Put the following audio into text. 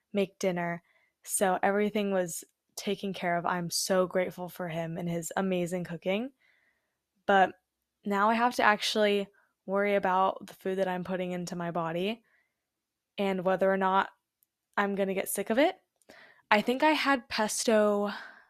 make dinner so everything was taken care of i'm so grateful for him and his amazing cooking but now i have to actually worry about the food that i'm putting into my body and whether or not i'm going to get sick of it I think I had pesto,